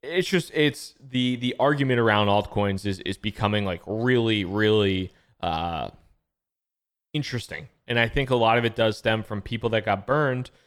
It's just it's the the argument around altcoins is is becoming like really really uh, interesting and i think a lot of it does stem from people that got burned